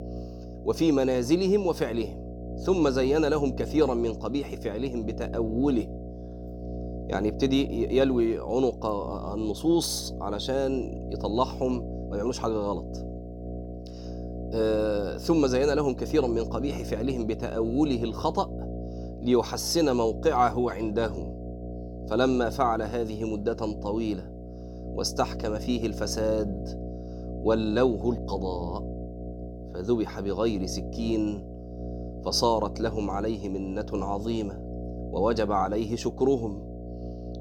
وفي منازلهم وفعلهم ثم زين لهم كثيرا من قبيح فعلهم بتأوله يعني يبتدي يلوي عنق النصوص علشان يطلعهم ويعملوش حاجة غلط ثم زين لهم كثيرا من قبيح فعلهم بتأوله الخطأ ليحسن موقعه عندهم فلما فعل هذه مدة طويلة واستحكم فيه الفساد ولوه القضاء فذبح بغير سكين فصارت لهم عليه منة عظيمة ووجب عليه شكرهم